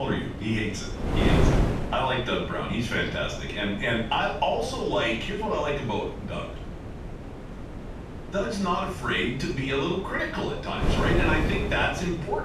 are you? He hates it. He hates it. I like Doug Brown. He's fantastic. And, and I also like, here's what I like about Doug. Doug's not afraid to be a little critical at times, right? And I think that's